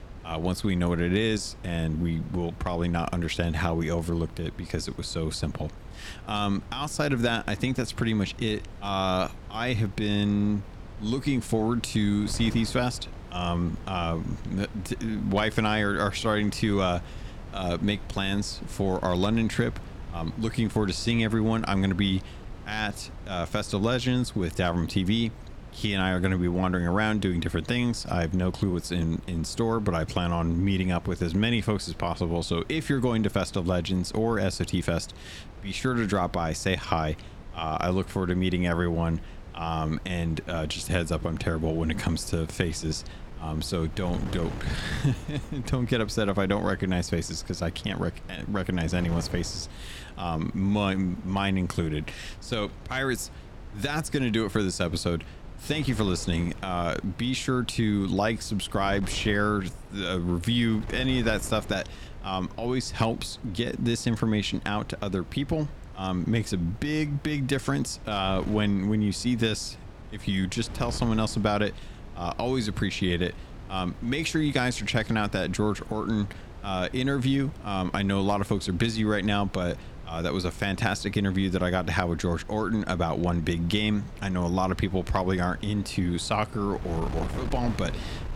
once we know what it is. And we will probably not understand how we overlooked it because it was so simple. Um, outside of that, I think that's pretty much it. Uh, I have been looking forward to Sea Thieves Fest. Um, um, th- wife and I are, are starting to uh, uh, make plans for our London trip. Um, looking forward to seeing everyone. I'm going to be at uh, Fest of Legends with Davram TV. He and I are going to be wandering around doing different things. I have no clue what's in in store, but I plan on meeting up with as many folks as possible. So if you're going to Fest of Legends or SOT Fest, be sure to drop by, say hi. Uh, I look forward to meeting everyone. Um, and uh, just heads up, I'm terrible when it comes to faces. Um, so don't, don't, don't get upset if I don't recognize faces because I can't rec- recognize anyone's faces, um, mine, mine included. So pirates, that's going to do it for this episode. Thank you for listening. Uh, be sure to like, subscribe, share, uh, review any of that stuff that um, always helps get this information out to other people. Um, makes a big, big difference uh, when when you see this. If you just tell someone else about it, uh, always appreciate it. Um, make sure you guys are checking out that George Orton uh, interview. Um, I know a lot of folks are busy right now, but uh, that was a fantastic interview that I got to have with George Orton about one big game. I know a lot of people probably aren't into soccer or or football, but